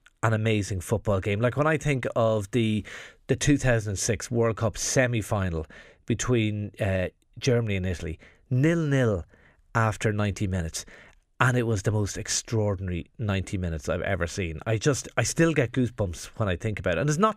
an amazing football game like when i think of the the 2006 world cup semi final between uh, germany and italy nil nil after 90 minutes and it was the most extraordinary 90 minutes i've ever seen i just i still get goosebumps when i think about it and there's